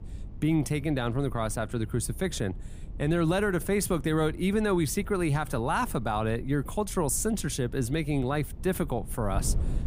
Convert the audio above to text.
being taken down from the cross after the crucifixion. And their letter to Facebook they wrote even though we secretly have to laugh about it your cultural censorship is making life difficult for us.